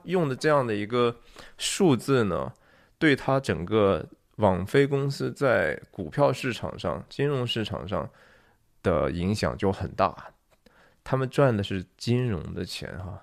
用的这样的一个数字呢，对他整个网飞公司在股票市场上、金融市场上的影响就很大。他们赚的是金融的钱哈、啊